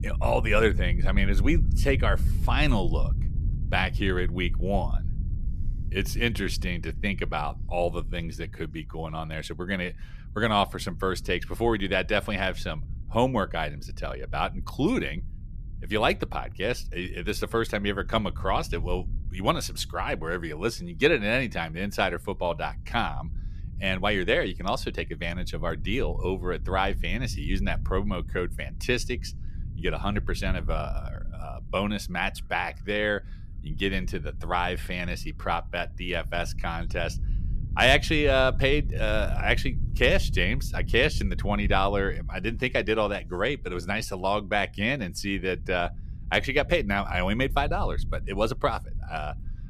know, all the other things, I mean, as we take our final look back here at week one, it's interesting to think about all the things that could be going on there. So we're gonna we're gonna offer some first takes. Before we do that, definitely have some homework items to tell you about, including if you like the podcast. If this is the first time you ever come across it, well, you want to subscribe wherever you listen. You get it at anytime insiderfootball dot com. And while you're there, you can also take advantage of our deal over at Thrive Fantasy using that promo code Fantastics. You get hundred percent of a, a bonus match back there you can get into the thrive fantasy prop bet dfs contest i actually uh, paid uh, i actually cashed james i cashed in the $20 i didn't think i did all that great but it was nice to log back in and see that uh, i actually got paid now i only made $5 but it was a profit